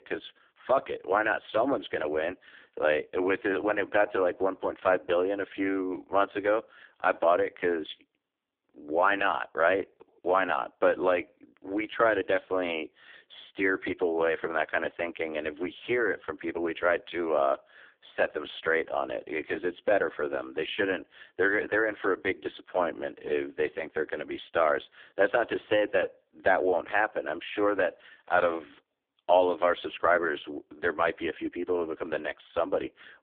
cuz fuck it, why not? Someone's going to win. Like with when it got to like 1.5 billion a few months ago, I bought it cuz why not, right? why not but like we try to definitely steer people away from that kind of thinking and if we hear it from people we try to uh, set them straight on it because it's better for them they shouldn't they're, they're in for a big disappointment if they think they're going to be stars that's not to say that that won't happen i'm sure that out of all of our subscribers there might be a few people who become the next somebody